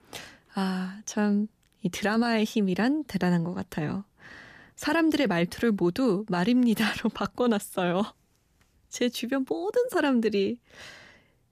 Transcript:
아, 참. 이 드라마의 힘이란 대단한 것 같아요. 사람들의 말투를 모두 말입니다로 바꿔놨어요. 제 주변 모든 사람들이